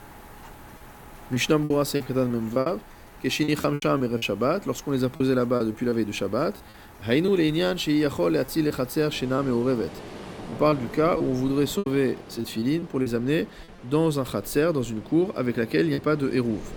Lorsqu'on les a posés là-bas depuis la veille de Shabbat, on parle du cas où on voudrait sauver cette filine pour les amener dans un chhatser, dans une cour avec laquelle il n'y a pas de hérouv.